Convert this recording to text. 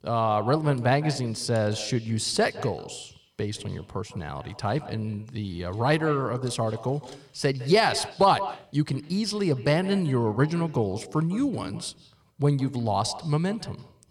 Relevant magazine says, should you set goals? based on your personality type and the uh, writer of this article said yes but you can easily abandon your original goals for new ones when you've lost momentum